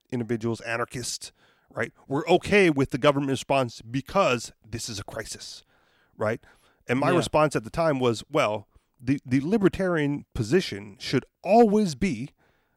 individuals, anarchists, right, were okay with the government response because this is a crisis, right? And my yeah. response at the time was, well. The, the libertarian position should always be